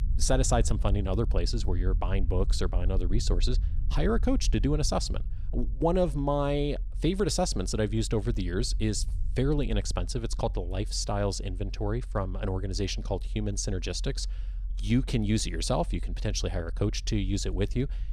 set aside some funding in other places where you're buying books or buying other resources, hire a coach to do an assessment. One of my favorite assessments that I've used over the years is fairly inexpensive it's called the lifestyles inventory from an organization called human synergistics you can use it yourself you can potentially hire a coach to use it with you